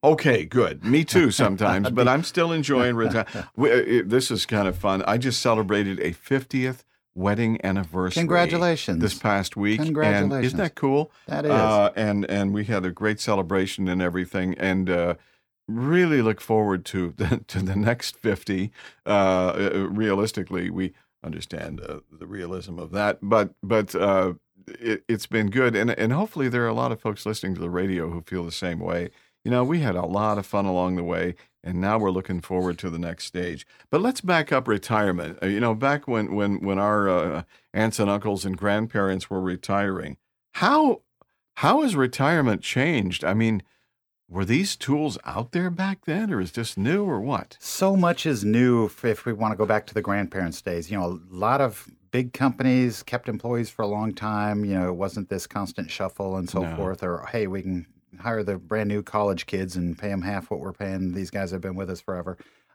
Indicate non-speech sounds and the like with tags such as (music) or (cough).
Okay, good. Me too. Sometimes, (laughs) but I'm still enjoying retirement. (laughs) this is kind of fun. I just celebrated a fiftieth wedding anniversary. Congratulations! This past week. Congratulations! And isn't that cool? That is. Uh, and and we had a great celebration and everything and. Uh, Really look forward to the, to the next fifty. Uh, realistically, we understand uh, the realism of that. But but uh, it, it's been good, and and hopefully there are a lot of folks listening to the radio who feel the same way. You know, we had a lot of fun along the way, and now we're looking forward to the next stage. But let's back up retirement. You know, back when when when our uh, aunts and uncles and grandparents were retiring, how how has retirement changed? I mean. Were these tools out there back then, or is this new or what? So much is new if, if we want to go back to the grandparents' days. You know, a lot of big companies kept employees for a long time. You know, it wasn't this constant shuffle and so no. forth, or hey, we can hire the brand new college kids and pay them half what we're paying. These guys have been with us forever.